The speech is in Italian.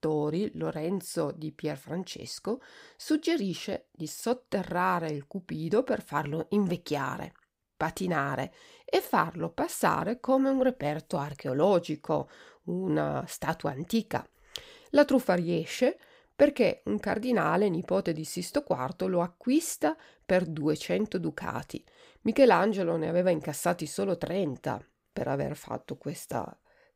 Lorenzo di Pierfrancesco, suggerisce di sotterrare il cupido per farlo invecchiare, patinare e farlo passare come un reperto archeologico, una statua antica. La truffa riesce perché un cardinale, nipote di Sisto IV, lo acquista per 200 ducati. Michelangelo ne aveva incassati solo 30 per aver fatto questa